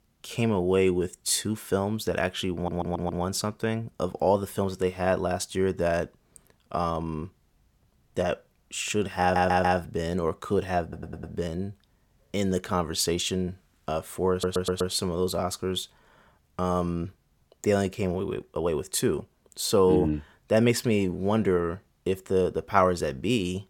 came away with two films that actually won something of all the films that they had last year that, um, that should have been or could have been in the conversation uh for some of those Oscars, um they only came away with two. So mm-hmm. that makes me wonder if the, the powers that be